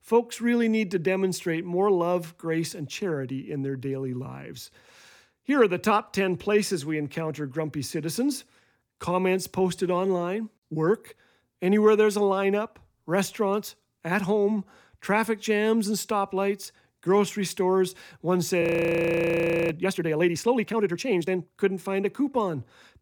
Folks really need to demonstrate more love, grace, and charity in their daily lives. Here are the top 10 places we encounter grumpy citizens comments posted online, work, anywhere there's a lineup, restaurants, at home, traffic jams and stoplights. Grocery stores. One said yesterday a lady slowly counted her change, then couldn't find a coupon.